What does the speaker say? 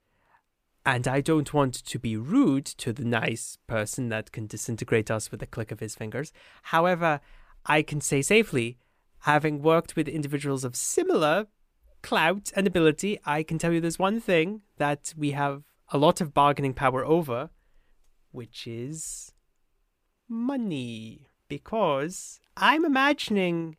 And I don't want to be rude to the nice person that can disintegrate us with a click of his fingers. However, I can say safely, having worked with individuals of similar clout and ability, I can tell you there's one thing that we have a lot of bargaining power over, which is money. Because I'm imagining